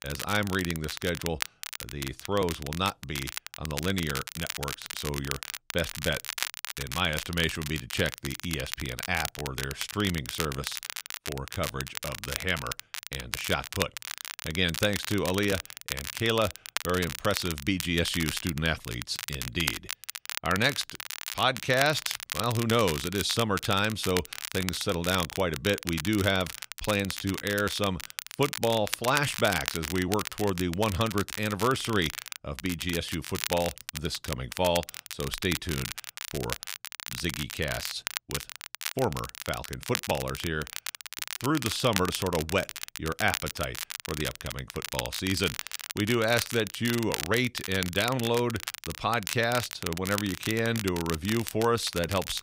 as I'm reading the schedule, the throws will not be on the linear networks, so your best bet in my estimation would be to check the ESPN app or their streaming service for coverage of the hammer and the shot put. Again, thanks to Aliyah and Kayla. Very impressive BGSU student athletes indeed. Our next Podcast? Well, who knows? It is summertime, so things settle down quite a bit. We do have plans to air some football flashbacks as we work toward the 100th anniversary of BGSU football this coming fall. So stay tuned for Ziggy casts with former Falcon footballers here through the summer to sort of whet your appetite for the upcoming football season. We do ask that you rate and download the podcast whenever you can. Do a review for us that helps